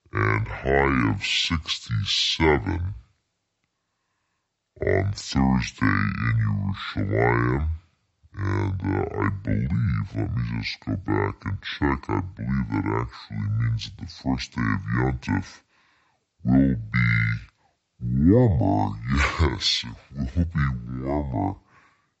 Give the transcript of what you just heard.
And high of sixty-seven on Thursday in Yerushalayim. and uh, I believe—let me just go back and check—I believe that actually means that the first day of Yuntif will be warmer. Yes, it will be warmer